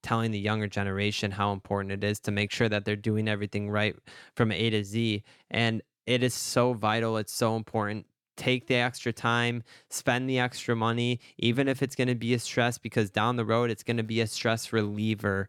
telling the younger generation how important it is to make sure that they're doing everything right from A to Z. And it is so vital, it's so important take the extra time, spend the extra money even if it's going to be a stress because down the road it's going to be a stress reliever